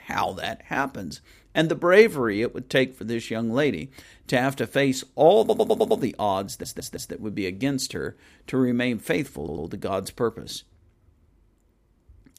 how that happens and the bravery it would take for this young lady to have to face all the odds that would be against her to remain faithful to God's purpose.